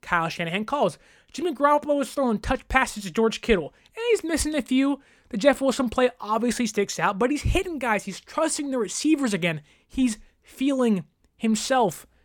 Kyle Shanahan calls. Jimmy Garoppolo is throwing touch passes to George Kittle, and he's missing a few. The Jeff Wilson play obviously sticks out, but he's hitting guys. He's trusting the receivers again. He's feeling. Himself.